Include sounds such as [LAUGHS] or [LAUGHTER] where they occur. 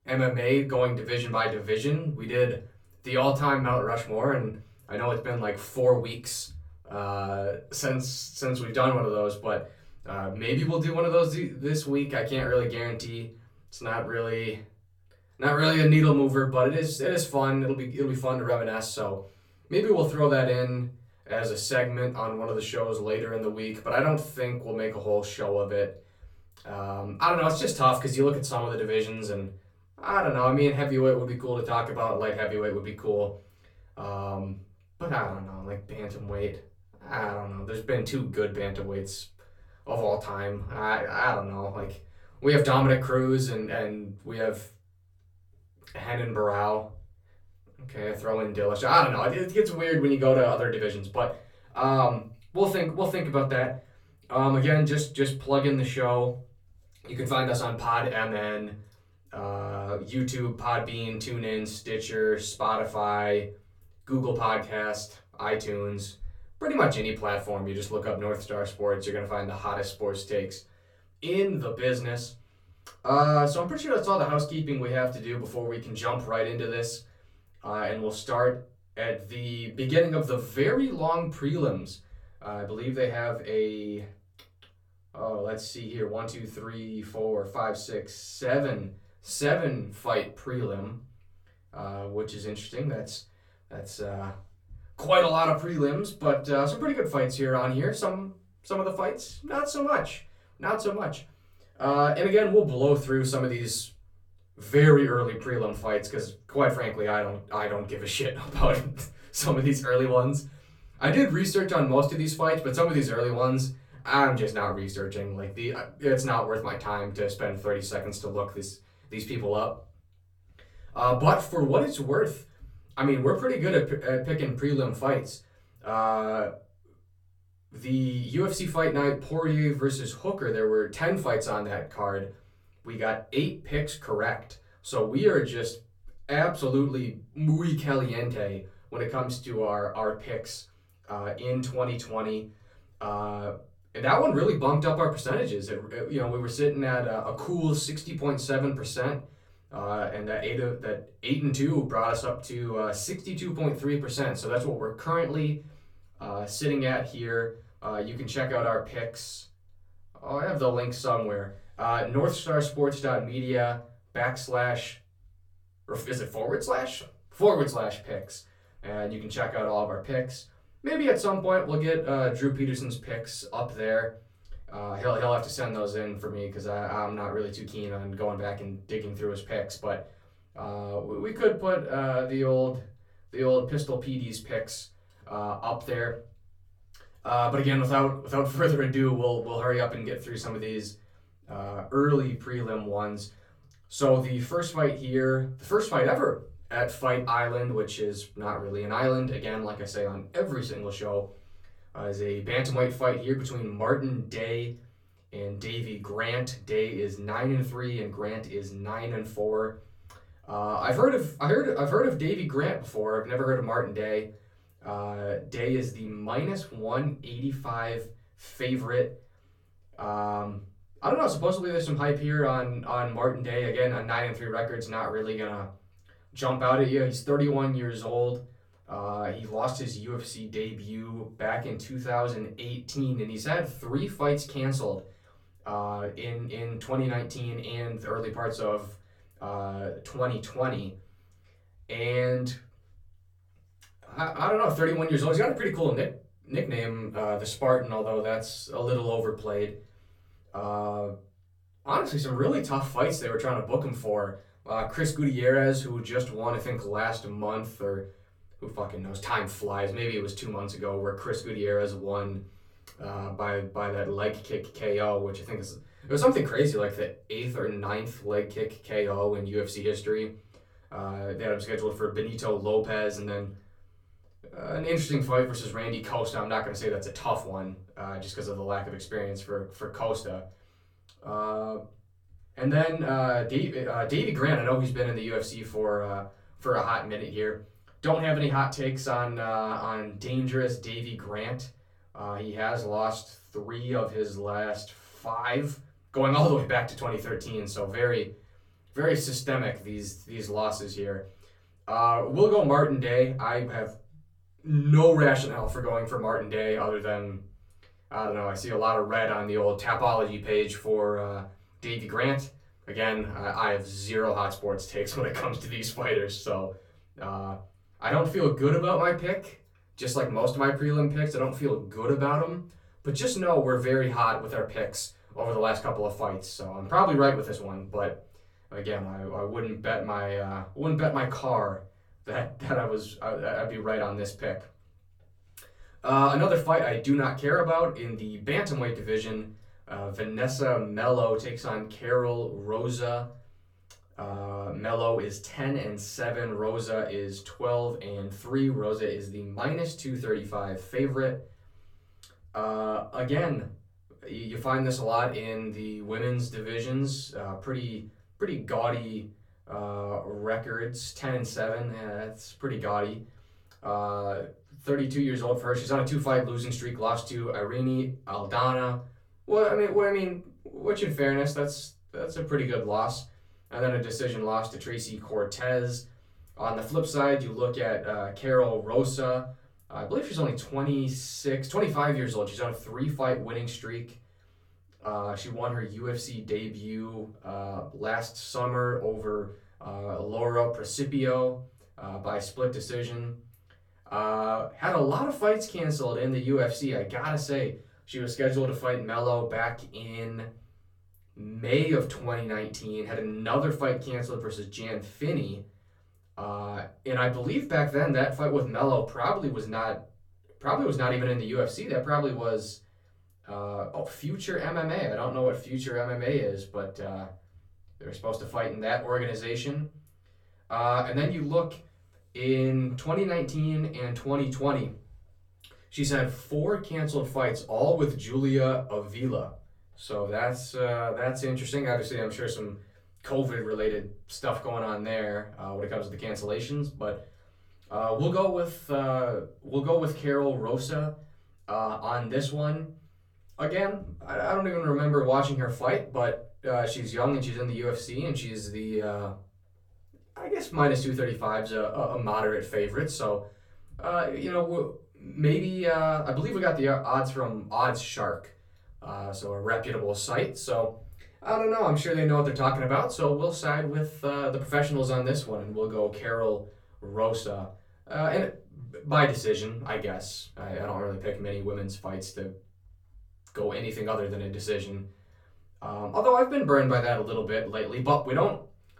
MMA going division by division. We did the all-time Mount Rushmore, and I know it's been like four weeks uh since since we've done one of those. But uh, maybe we'll do one of those th- this week. I can't really guarantee. It's not really. Not really a needle mover, but it is. It is fun. It'll be. It'll be fun to reminisce. So, maybe we'll throw that in as a segment on one of the shows later in the week. But I don't think we'll make a whole show of it. Um, I don't know. It's just tough because you look at some of the divisions, and I don't know. I mean, heavyweight would be cool to talk about. Light heavyweight would be cool. Um, but I don't know. Like bantamweight. I don't know. There's been two good bantamweights of all time. I. I don't know. Like we have Dominic Cruz, and, and we have. Hen and Barrow. okay. Throw in Dillashaw. I don't know. It gets weird when you go to other divisions, but um, we'll think we'll think about that. Um, again, just just plug in the show. You can find us on Pod MN, uh, YouTube, Podbean, TuneIn, Stitcher, Spotify, Google Podcast, iTunes. Pretty much any platform. You just look up North Star Sports. You're gonna find the hottest sports takes in the business. Uh, so i'm pretty sure that's all the housekeeping we have to do before we can jump right into this uh, and we'll start at the beginning of the very long prelims uh, i believe they have a oh let's see here 1 2 3 4 5 6 7 7 fight prelim uh, which is interesting that's that's uh, quite a lot of prelims but uh, some pretty good fights here on here Some, some of the fights not so much not so much uh, and again we'll blow through some of these very early prelim fights cuz quite frankly I don't I don't give a shit about [LAUGHS] some of these early ones. I did research on most of these fights, but some of these early ones I'm just not researching like the it's not worth my time to spend 30 seconds to look this these people up. Uh, but for what it's worth, I mean, we're pretty good at, p- at picking prelim fights. Uh the UFC Fight Night Poirier versus Hooker. There were ten fights on that card. We got eight picks correct. So we are just absolutely muy caliente when it comes to our our picks uh, in 2020. Uh, and that one really bumped up our percentages. It, it, you know, we were sitting at a, a cool 60.7 uh, percent, and that eight of, that eight and two brought us up to uh, 62.3 percent. So that's what we're currently. Uh, sitting at here, uh, you can check out our picks. Oh, I have the link somewhere. Uh, NorthstarSports.media/backslash, or is it forward slash? Forward slash picks, and you can check out all of our picks. Maybe at some point we'll get uh, Drew Peterson's picks up there. Uh, he'll he'll have to send those in for me because I'm not really too keen on going back and digging through his picks. But uh, we could put uh, the old the old Pistol PD's picks. Uh, up there, uh, but again, without without further ado, we'll we'll hurry up and get through some of these uh, early prelim ones. So the first fight here, the first fight ever at Fight Island, which is not really an island. Again, like I say on every single show, uh, is a bantamweight fight here between Martin Day and Davey Grant. Day is nine and three, and Grant is nine and four. Uh, I've heard of I heard I've heard of Davy Grant before. I've never heard of Martin Day. Uh, Day is the minus one eighty five favorite. Um, I don't know. Supposedly there's some hype here on on Martin Day again. A nine and three record's not really gonna jump out at you. He's thirty one years old. Uh, he lost his UFC debut back in two thousand eighteen, and he's had three fights canceled uh, in in twenty nineteen and the early parts of uh, twenty twenty, and. I, I don't know. Thirty-one years old. He's got a pretty cool nick, nickname, uh, the Spartan. Although that's a little overplayed. Uh, honestly, some really tough fights they were trying to book him for. Uh, Chris Gutierrez, who just won, I think last month or who fucking knows? Time flies. Maybe it was two months ago where Chris Gutierrez won uh, by by that leg kick KO, which I think is it was something crazy, like the eighth or ninth leg kick KO in UFC history. Uh, they had him scheduled for Benito Lopez, and then. Uh, an interesting fight versus Randy Costa. I'm not going to say that's a tough one, uh, just because of the lack of experience for for Costa. Uh, and then uh, Dave, uh, Davey Grant. I know he's been in the UFC for uh, for a hot minute here. Don't have any hot takes on uh, on dangerous Davey Grant. Uh, he has lost three of his last five, going all the way back to 2013. So very very systemic these these losses here. Uh, we'll go Martin Day. I have. No rationale for going for Martin Day other than I don't know. I see a lot of red on the old Tapology page for uh, Davy Grant. Again, I have zero hot sports takes when it comes to these fighters, so uh, I don't feel good about my pick. Just like most of my prelim picks, I don't feel good about them. But just know we're very hot with our picks over the last couple of fights, so I'm probably right with this one. But again, I I wouldn't bet my uh, wouldn't bet my car. That, that I was I'd be right on this pick. Uh, another fight I do not care about in the bantamweight division, uh, Vanessa Mello takes on Carol Rosa. Uh, Mello is ten and seven. Rosa is twelve and three. Rosa is the minus two thirty five favorite. Uh, again, y- you find this a lot in the women's divisions. Uh, pretty pretty gaudy. Uh, records ten and seven. Yeah, that's pretty gaudy. Uh, Thirty-two years old for her. She's on a two-fight losing streak. Lost to Irene Aldana. Well, I mean, well, I mean, which in fairness, that's that's a pretty good loss. And then a decision loss to Tracy Cortez. On the flip side, you look at uh, Carol Rosa. I believe she's only 26, 25 years old. She's on a three-fight winning streak. Uh, she won her UFC debut uh, last summer over. Uh, Laura Precipio, uh, by split decision, uh, had a lot of fights canceled in the UFC. I gotta say she was scheduled to fight Mello back in May of 2019, had another fight canceled versus Jan Finney. Uh, and I believe back then that fight with Mello probably was not, probably was not even in the UFC. That probably was, uh, oh, future MMA. I don't know what future MMA is, but, uh, they're supposed to fight in that organization, uh, and then you look in 2019 and 2020. She's had four canceled fights, all with Julia Avila. So that's uh, that's interesting. Obviously, I'm sure some COVID-related stuff going on there uh, when it comes to the cancellations. But uh, we'll go with uh, we'll go with Carol Rosa uh, on this one. Again, I don't even remember watching her fight, but. Uh, she's young and she's in the UFC, and she's the, uh, I guess, minus 235 is a, a moderate favorite. So, uh, you know, maybe, uh, I believe we got the odds from Odds Shark, uh, so a reputable site. So, I don't know. I'm sure they know what they're talking about. So, we'll side with uh, the professionals on this one, and we'll go Carol Rosa. Uh, and by decision, I guess. I, I don't really pick many women's fights to go anything other than a decision. Um, although I've been burned by that a little bit lately, but we don't